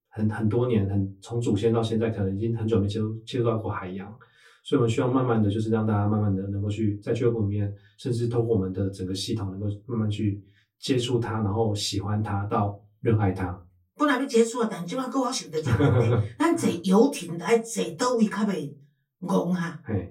很很多年，很从祖先到现在，可能已经很久没接触接触到过海洋，所以我们需要慢慢的就是让大家慢慢的能够去在俱乐部里面，甚至透过我们的整个系统，能够慢慢去接触它，然后喜欢它，到热爱它。不难被接触了但今晚哥我选择讲，咱坐游艇的，坐到位卡袂憨啊。